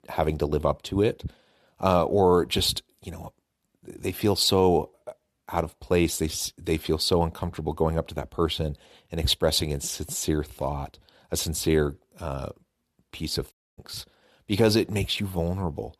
having to live up to it, uh, or just you know they feel so out of place. They they feel so uncomfortable going up to that person and expressing a sincere thought, a sincere uh, piece of thanks, because it makes you vulnerable